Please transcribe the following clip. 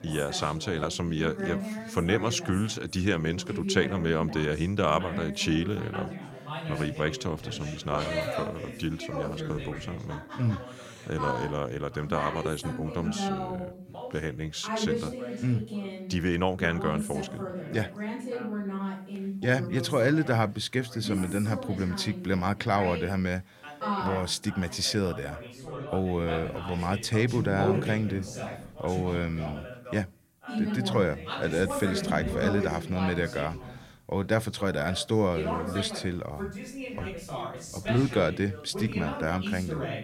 i jeres samtaler, altså, som jeg, jeg fornemmer skyldes af de her mennesker, du taler med, om det er hende, der arbejder i Chile, eller Marie Brikstofte, som vi snakkede om før, eller Gilt, som jeg har skrevet bog sammen med, mm. eller, eller, eller dem, der arbejder i sådan et ungdomsbehandlingscenter. Mm. De vil enormt gerne gøre en forskel. Ja. Ja, jeg tror, alle, der har beskæftiget sig med den her problematik, bliver meget klar over det her med, hvor stigmatiseret det er. Og, øh, og hvor meget tabu, der er omkring det. Og, øh, ja, det, det, tror jeg, at er et fælles træk for alle, der har haft noget med det at gøre. Og derfor tror jeg, at der er en stor lyst til at, at, at, blødgøre det stigma, der er omkring det.